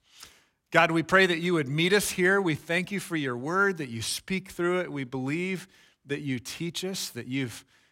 God, we pray that you would meet us here. We thank you for your word, that you speak through it. We believe. That you teach us, that you've,